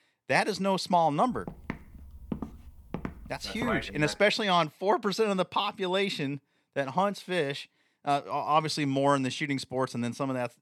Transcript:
that is no small number. That's that huge, and especially on four percent of the population that hunts fish. Uh, obviously, more in the shooting sports, and then some of that.